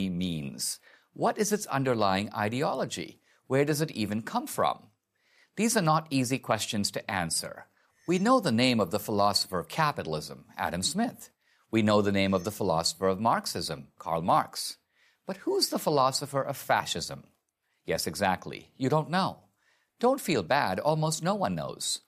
means. What is its underlying ideology? Where does it even come from? These are not easy questions to answer. We know the name of the philosopher of capitalism, Adam Smith. We know the name of the philosopher of Marxism, Karl Marx. But who's the philosopher of fascism? Yes, exactly. You don't know. Don't feel bad. Almost no one knows.